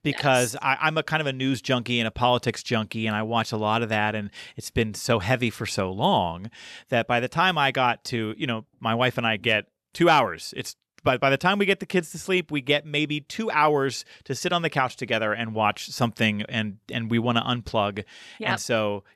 because yes. I, I'm a kind of a news junkie and a politics junkie and I watch a lot of that and it's been so heavy for so long that by the time I got to, you know, my wife and I get two hours. It's but by the time we get the kids to sleep we get maybe 2 hours to sit on the couch together and watch something and and we want to unplug. Yep. And so,